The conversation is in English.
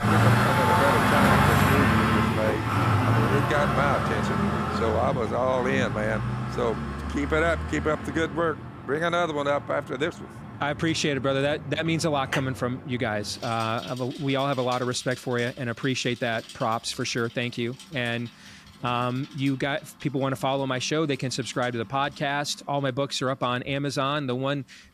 couldn't have come at a better time this movie you just made I mean it got my attention so I was all in man so keep it up keep up the good work bring another one up after this one. I appreciate it, brother. That, that means a lot coming from you guys. Uh, a, we all have a lot of respect for you and appreciate that props, for sure. Thank you. And um, you got, if people want to follow my show, they can subscribe to the podcast. All my books are up on Amazon. The one